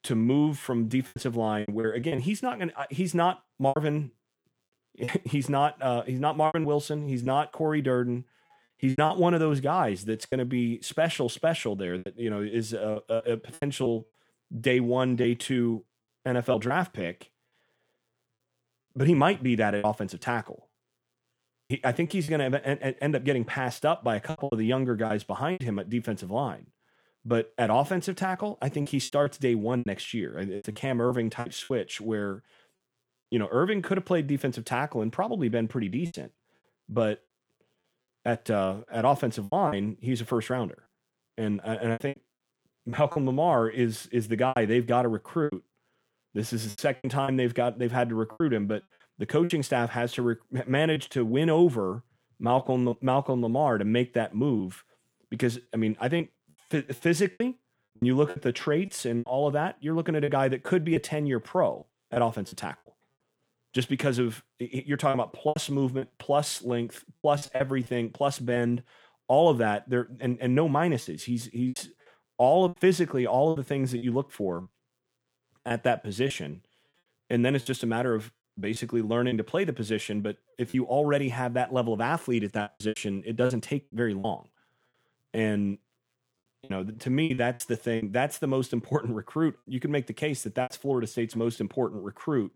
to move from defensive line, where again he's not going, he's not Marvin. He's not. Uh, he's not Marvin Wilson. He's not Corey Durden. He's not one of those guys that's going to be special, special there. That you know is a, a potential day one, day two NFL draft pick. But he might be that at offensive tackle. He, I think he's going to end up getting passed up by a couple of the younger guys behind him at defensive line. But at offensive tackle, I think he starts day one next year. It's a Cam Irving type switch where. You know, Irving could have played defensive tackle and probably been pretty decent, but at, uh, at offensive line, he's a first rounder. And, and I think Malcolm Lamar is, is the guy they've got to recruit. This is the second time they've, got, they've had to recruit him, but the coaching staff has to re- manage to win over Malcolm, Malcolm Lamar to make that move. Because, I mean, I think f- physically, when you look at the traits and all of that, you're looking at a guy that could be a 10 year pro at offensive tackle. Just because of you're talking about plus movement plus length plus everything plus bend, all of that there and, and no minuses he's he's all of physically all of the things that you look for at that position, and then it's just a matter of basically learning to play the position, but if you already have that level of athlete at that position, it doesn't take very long and you know to me that's the thing that's the most important recruit you can make the case that that's Florida state's most important recruit.